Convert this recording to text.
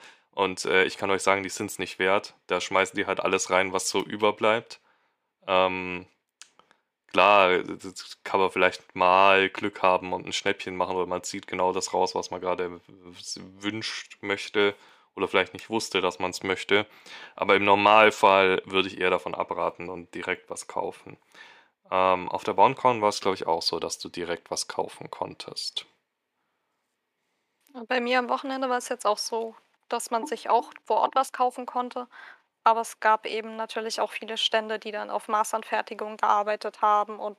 Und äh, ich kann euch sagen, die sind es nicht wert. Da schmeißen die halt alles rein, was so überbleibt. Ähm Klar, das kann man vielleicht mal Glück haben und ein Schnäppchen machen, oder man zieht genau das raus, was man gerade w- w- wünscht, möchte oder vielleicht nicht wusste, dass man es möchte. Aber im Normalfall würde ich eher davon abraten und direkt was kaufen. Ähm, auf der Baumkorn war es, glaube ich, auch so, dass du direkt was kaufen konntest. Bei mir am Wochenende war es jetzt auch so, dass man sich auch vor Ort was kaufen konnte. Aber es gab eben natürlich auch viele Stände, die dann auf Maßanfertigung gearbeitet haben und